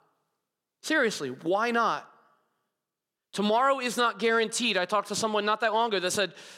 Seriously, why not? Tomorrow is not guaranteed. I talked to someone not that long ago that said,